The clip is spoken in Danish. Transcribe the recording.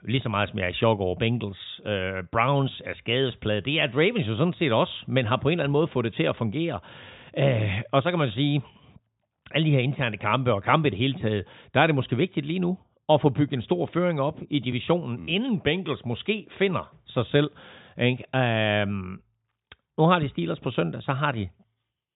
ligesom meget som jeg er i chok over Bengals. Øh, Browns er skadespladet. Det er at Ravens jo sådan set også, men har på en eller anden måde fået det til at fungere. Øh, og så kan man sige, alle de her interne kampe, og kampe i det hele taget, der er det måske vigtigt lige nu at få bygget en stor føring op i divisionen, inden Bengals måske finder sig selv. Ikke? Øh, nu har de Steelers på søndag, så har de